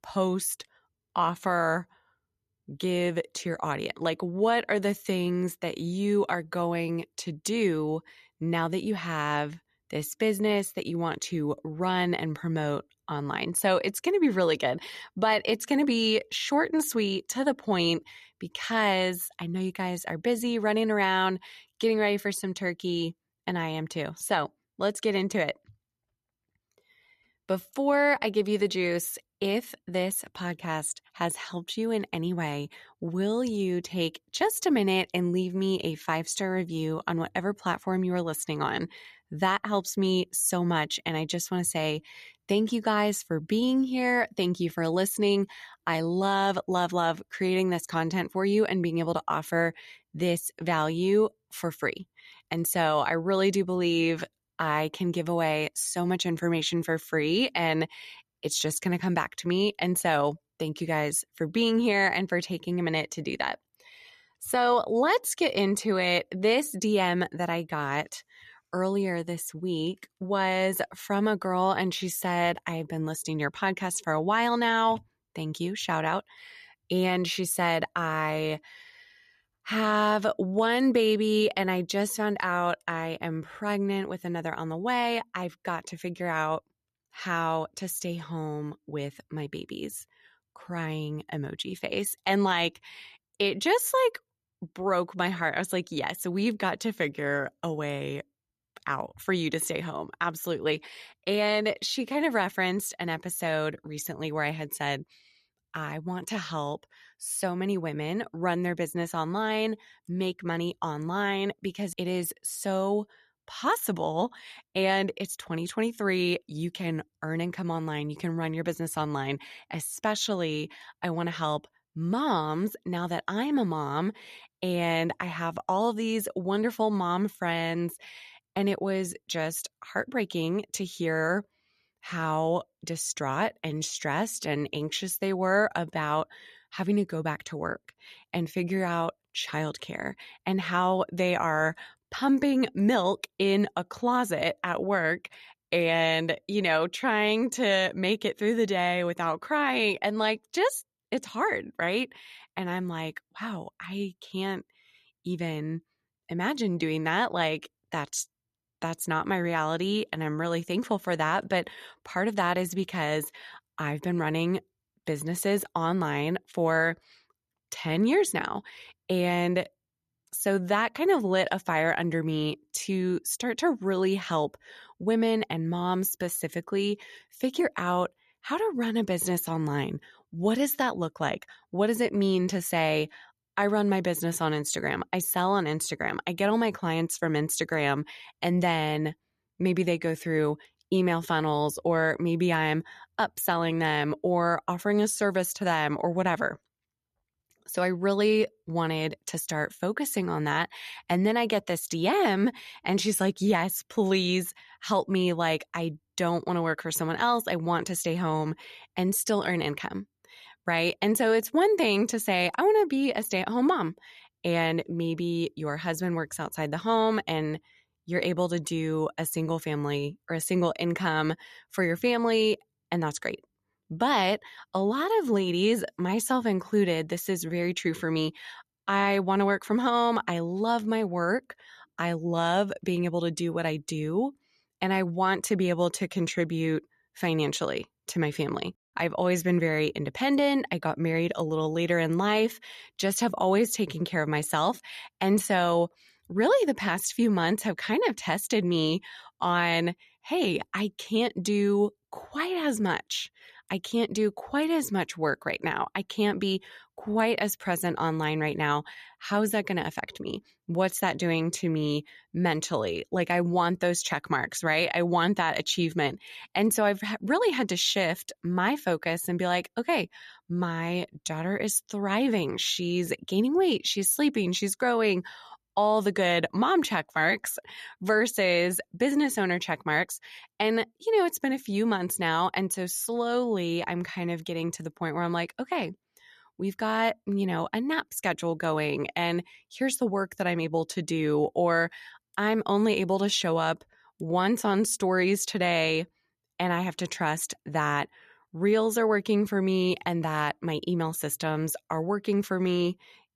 post, offer? Give to your audience? Like, what are the things that you are going to do now that you have this business that you want to run and promote online? So, it's going to be really good, but it's going to be short and sweet to the point because I know you guys are busy running around getting ready for some turkey, and I am too. So, let's get into it. Before I give you the juice, if this podcast has helped you in any way, will you take just a minute and leave me a five star review on whatever platform you are listening on? That helps me so much. And I just want to say thank you guys for being here. Thank you for listening. I love, love, love creating this content for you and being able to offer this value for free. And so I really do believe. I can give away so much information for free and it's just going to come back to me. And so, thank you guys for being here and for taking a minute to do that. So, let's get into it. This DM that I got earlier this week was from a girl, and she said, I've been listening to your podcast for a while now. Thank you. Shout out. And she said, I. Have one baby, and I just found out I am pregnant with another on the way. I've got to figure out how to stay home with my babies. Crying emoji face. And like it just like broke my heart. I was like, yes, we've got to figure a way out for you to stay home. Absolutely. And she kind of referenced an episode recently where I had said. I want to help so many women run their business online, make money online, because it is so possible. And it's 2023. You can earn income online. You can run your business online. Especially, I want to help moms now that I'm a mom and I have all of these wonderful mom friends. And it was just heartbreaking to hear. How distraught and stressed and anxious they were about having to go back to work and figure out childcare, and how they are pumping milk in a closet at work and, you know, trying to make it through the day without crying. And like, just it's hard, right? And I'm like, wow, I can't even imagine doing that. Like, that's. That's not my reality. And I'm really thankful for that. But part of that is because I've been running businesses online for 10 years now. And so that kind of lit a fire under me to start to really help women and moms specifically figure out how to run a business online. What does that look like? What does it mean to say, I run my business on Instagram. I sell on Instagram. I get all my clients from Instagram, and then maybe they go through email funnels, or maybe I'm upselling them or offering a service to them or whatever. So I really wanted to start focusing on that. And then I get this DM, and she's like, Yes, please help me. Like, I don't want to work for someone else. I want to stay home and still earn income. Right. And so it's one thing to say, I want to be a stay at home mom. And maybe your husband works outside the home and you're able to do a single family or a single income for your family. And that's great. But a lot of ladies, myself included, this is very true for me. I want to work from home. I love my work. I love being able to do what I do. And I want to be able to contribute financially to my family. I've always been very independent. I got married a little later in life, just have always taken care of myself. And so, really, the past few months have kind of tested me on hey, I can't do quite as much. I can't do quite as much work right now. I can't be quite as present online right now. How's that going to affect me? What's that doing to me mentally? Like, I want those check marks, right? I want that achievement. And so I've really had to shift my focus and be like, okay, my daughter is thriving. She's gaining weight. She's sleeping. She's growing. All the good mom check marks versus business owner check marks. And, you know, it's been a few months now. And so slowly I'm kind of getting to the point where I'm like, okay, we've got, you know, a nap schedule going and here's the work that I'm able to do. Or I'm only able to show up once on stories today. And I have to trust that Reels are working for me and that my email systems are working for me.